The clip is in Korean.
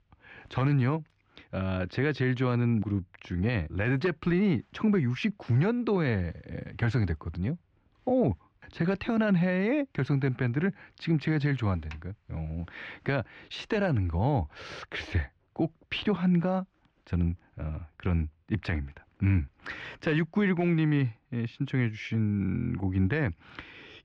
저는요, 아, 제가 제일 좋아하는 그룹 중에 레드제플린이 1969년도에 결성이 됐거든요. 오! 제가 태어난 해에 결성된 밴드를 지금 제가 제일 좋아한다는 거예요. 어, 그러니까 시대라는 거 글쎄, 꼭 필요한가? 저는 어, 그런 입장입니다. 음, 자 6910님이 신청해주신 곡인데